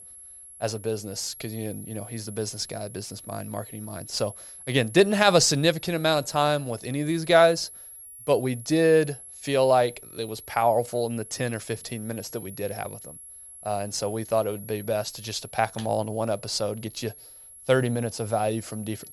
as a business because you know he's the business guy business mind marketing mind so again didn't have a significant amount of time with any of these guys but we did feel like it was powerful in the 10 or 15 minutes that we did have with them uh, and so we thought it would be best to just to pack them all into one episode get you Thirty minutes of value from different,